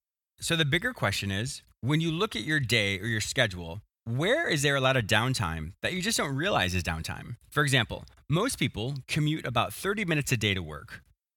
So the bigger question is, when you look at your day or your schedule, where is there a lot of downtime that you just don't realize is downtime? For example, most people commute about 30 minutes a day to work.